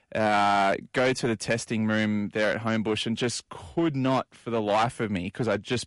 uh, go to the testing room there at Homebush, and just could not, for the life of me, because I'd just